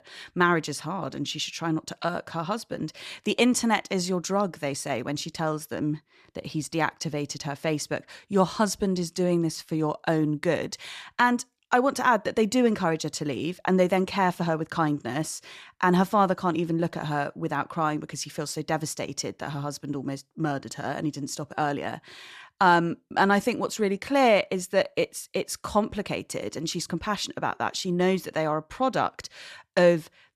marriage is hard and she should try not to irk her husband. The internet is your drug, they say, when she tells them that he's deactivated her Facebook. Your husband is doing this for your own good. And I want to add that they do encourage her to leave and they then care for her with kindness and her father can't even look at her without crying because he feels so devastated that her husband almost murdered her and he didn't stop it earlier. Um, and I think what's really clear is that it's it's complicated, and she's compassionate about that. She knows that they are a product of